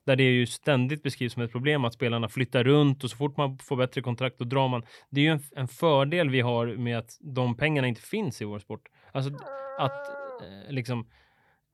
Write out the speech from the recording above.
där det är ju ständigt beskrivs som ett problem att spelarna flyttar runt och så fort man får bättre kontrakt och drar man. Det är ju en, en fördel vi har med att de pengarna inte finns i vår sport. Alltså att eh, liksom